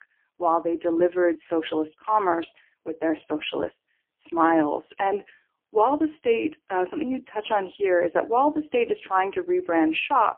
while they delivered socialist commerce with their socialist smiles. And while the state, uh, something you'd touch on here is that while the state is trying to rebrand